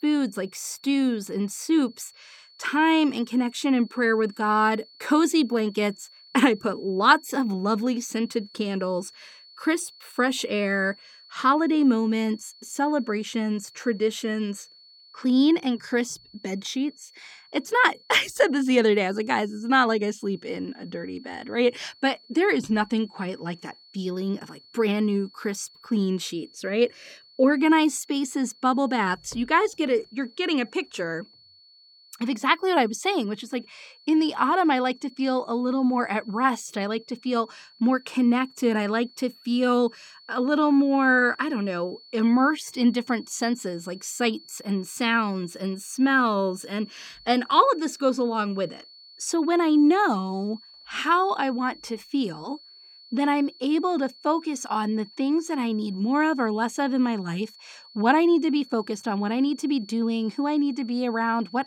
like stews and soups, time and connection and prayer with God, cozy blankets, and I put lots of lovely scented candles, crisp fresh air, holiday moments, celebrations, traditions. Clean and crisp bed sheets. It's not, I said this the other day, I was like, guys, it's not like I sleep in a dirty bed, right? But there is nothing quite like that feeling of like brand new, crisp, clean sheets, right? Organized spaces, bubble baths. You guys get it, you're getting a picture exactly what i was saying which is like in the autumn i like to feel a little more at rest i like to feel more connected i like to feel a little more i don't know immersed in different senses like sights and sounds and smells and and all of this goes along with it so when i know how i want to feel then I'm able to focus on the things that I need more of or less of in my life, what I need to be focused on, what I need to be doing, who I need to be around, what